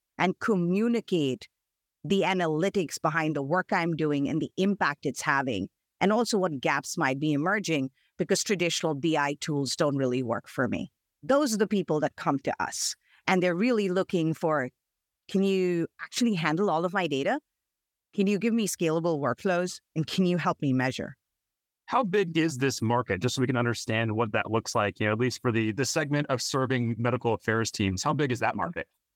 and communicate the analytics behind the work i'm doing and the impact it's having and also what gaps might be emerging because traditional bi tools don't really work for me those are the people that come to us and they're really looking for can you actually handle all of my data can you give me scalable workflows and can you help me measure how big is this market just so we can understand what that looks like you know at least for the the segment of serving medical affairs teams how big is that market